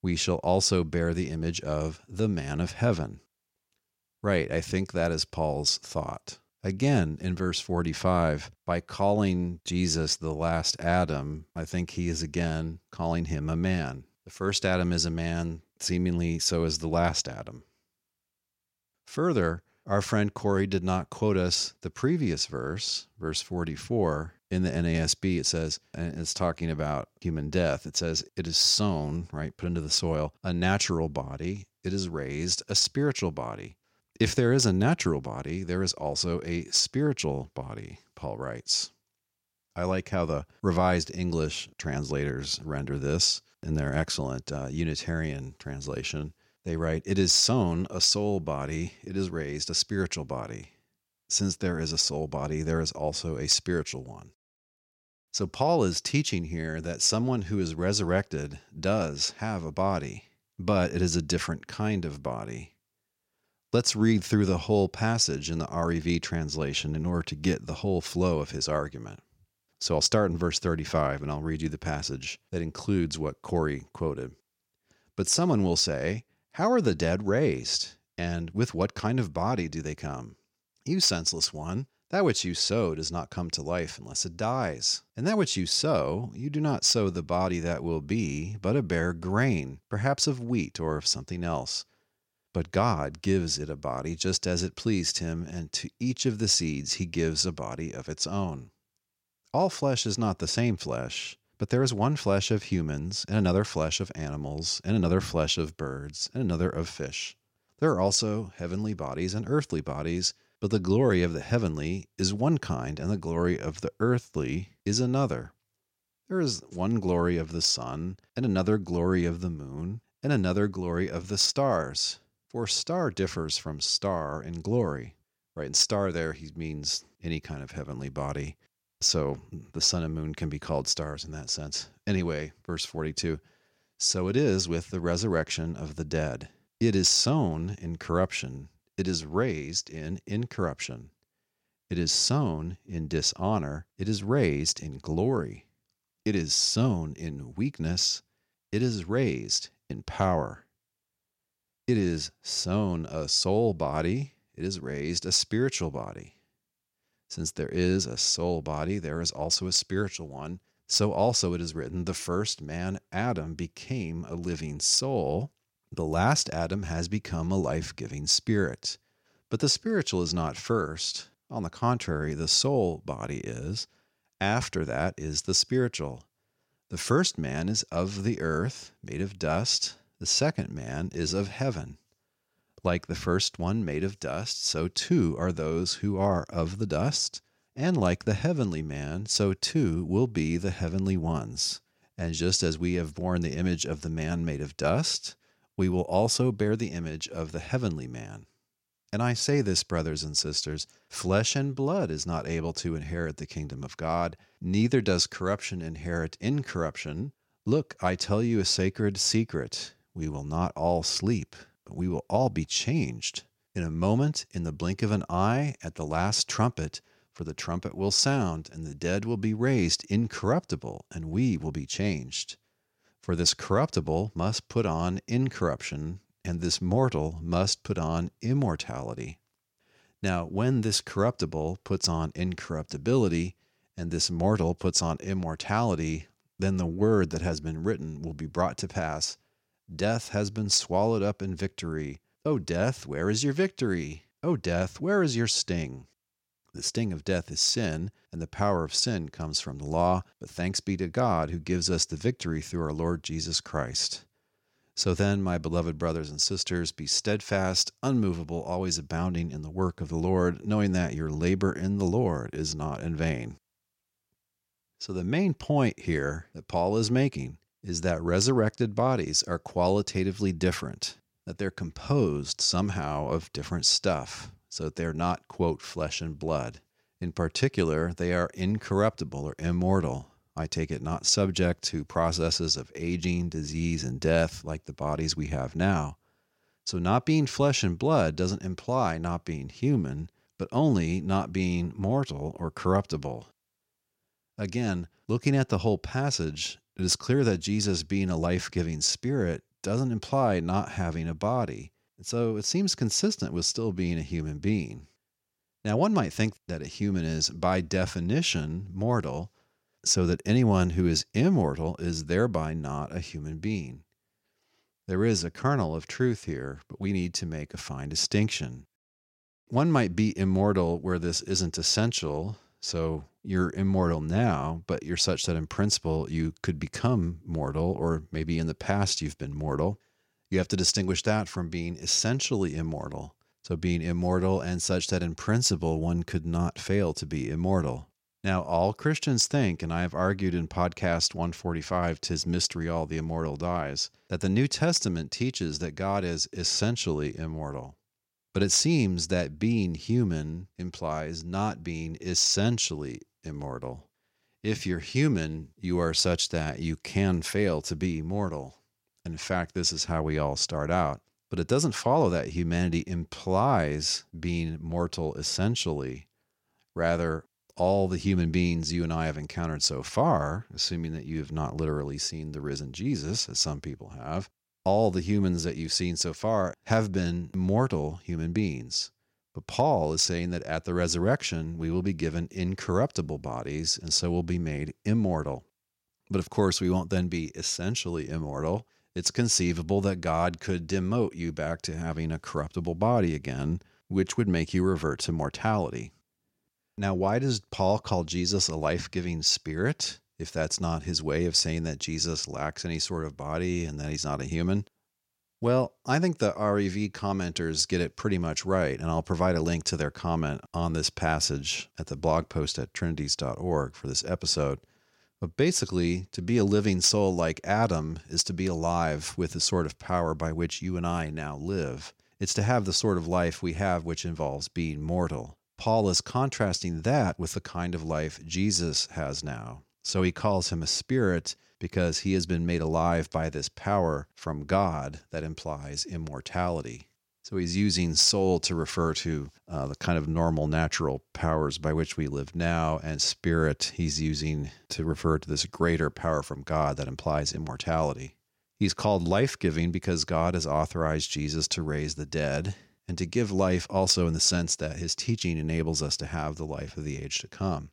we shall also bear the image of the man of heaven. Right, I think that is Paul's thought. Again, in verse 45, by calling Jesus the last Adam, I think he is again calling him a man. The first Adam is a man, seemingly, so is the last Adam. Further, our friend Corey did not quote us the previous verse, verse 44, in the NASB. It says, and it's talking about human death, it says, it is sown, right, put into the soil, a natural body, it is raised, a spiritual body. If there is a natural body, there is also a spiritual body, Paul writes. I like how the Revised English translators render this in their excellent uh, Unitarian translation. They write, It is sown a soul body, it is raised a spiritual body. Since there is a soul body, there is also a spiritual one. So Paul is teaching here that someone who is resurrected does have a body, but it is a different kind of body. Let's read through the whole passage in the REV translation in order to get the whole flow of his argument. So I'll start in verse 35 and I'll read you the passage that includes what Corey quoted. But someone will say, How are the dead raised? And with what kind of body do they come? You senseless one, that which you sow does not come to life unless it dies. And that which you sow, you do not sow the body that will be, but a bare grain, perhaps of wheat or of something else. But God gives it a body just as it pleased Him, and to each of the seeds He gives a body of its own. All flesh is not the same flesh, but there is one flesh of humans, and another flesh of animals, and another flesh of birds, and another of fish. There are also heavenly bodies and earthly bodies, but the glory of the heavenly is one kind, and the glory of the earthly is another. There is one glory of the sun, and another glory of the moon, and another glory of the stars. For star differs from star in glory. Right, and star there, he means any kind of heavenly body. So the sun and moon can be called stars in that sense. Anyway, verse 42 So it is with the resurrection of the dead. It is sown in corruption, it is raised in incorruption. It is sown in dishonor, it is raised in glory. It is sown in weakness, it is raised in power it is sown a soul body it is raised a spiritual body since there is a soul body there is also a spiritual one so also it is written the first man adam became a living soul the last adam has become a life-giving spirit but the spiritual is not first on the contrary the soul body is after that is the spiritual the first man is of the earth made of dust the second man is of heaven. Like the first one made of dust, so too are those who are of the dust. And like the heavenly man, so too will be the heavenly ones. And just as we have borne the image of the man made of dust, we will also bear the image of the heavenly man. And I say this, brothers and sisters flesh and blood is not able to inherit the kingdom of God, neither does corruption inherit incorruption. Look, I tell you a sacred secret. We will not all sleep, but we will all be changed. In a moment, in the blink of an eye, at the last trumpet, for the trumpet will sound, and the dead will be raised incorruptible, and we will be changed. For this corruptible must put on incorruption, and this mortal must put on immortality. Now, when this corruptible puts on incorruptibility, and this mortal puts on immortality, then the word that has been written will be brought to pass. Death has been swallowed up in victory. O oh, death, where is your victory? O oh, death, where is your sting? The sting of death is sin, and the power of sin comes from the law. But thanks be to God who gives us the victory through our Lord Jesus Christ. So then, my beloved brothers and sisters, be steadfast, unmovable, always abounding in the work of the Lord, knowing that your labor in the Lord is not in vain. So the main point here that Paul is making is that resurrected bodies are qualitatively different that they're composed somehow of different stuff so that they're not quote flesh and blood in particular they are incorruptible or immortal i take it not subject to processes of aging disease and death like the bodies we have now so not being flesh and blood doesn't imply not being human but only not being mortal or corruptible again looking at the whole passage it is clear that Jesus being a life giving spirit doesn't imply not having a body, and so it seems consistent with still being a human being. Now, one might think that a human is, by definition, mortal, so that anyone who is immortal is thereby not a human being. There is a kernel of truth here, but we need to make a fine distinction. One might be immortal where this isn't essential, so you're immortal now, but you're such that in principle you could become mortal, or maybe in the past you've been mortal. You have to distinguish that from being essentially immortal. So, being immortal and such that in principle one could not fail to be immortal. Now, all Christians think, and I have argued in Podcast 145, Tis Mystery All the Immortal Dies, that the New Testament teaches that God is essentially immortal. But it seems that being human implies not being essentially immortal immortal. If you're human, you are such that you can fail to be immortal. In fact, this is how we all start out. But it doesn't follow that humanity implies being mortal essentially. Rather, all the human beings you and I have encountered so far, assuming that you have not literally seen the risen Jesus as some people have, all the humans that you've seen so far have been mortal human beings. But Paul is saying that at the resurrection, we will be given incorruptible bodies and so will be made immortal. But of course, we won't then be essentially immortal. It's conceivable that God could demote you back to having a corruptible body again, which would make you revert to mortality. Now, why does Paul call Jesus a life-giving spirit, if that's not his way of saying that Jesus lacks any sort of body and that he's not a human? Well, I think the REV commenters get it pretty much right, and I'll provide a link to their comment on this passage at the blog post at trinities.org for this episode. But basically, to be a living soul like Adam is to be alive with the sort of power by which you and I now live. It's to have the sort of life we have, which involves being mortal. Paul is contrasting that with the kind of life Jesus has now. So he calls him a spirit because he has been made alive by this power from God that implies immortality. So he's using soul to refer to uh, the kind of normal natural powers by which we live now, and spirit he's using to refer to this greater power from God that implies immortality. He's called life giving because God has authorized Jesus to raise the dead and to give life also in the sense that his teaching enables us to have the life of the age to come.